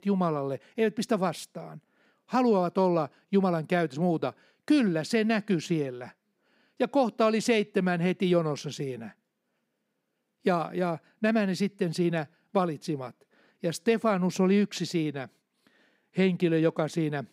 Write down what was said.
Jumalalle, eivät pistä vastaan. Haluavat olla Jumalan käytös muuta. Kyllä, se näkyy siellä. Ja kohta oli seitsemän heti jonossa siinä. Ja, ja nämä ne sitten siinä valitsivat. Ja Stefanus oli yksi siinä henkilö, joka siinä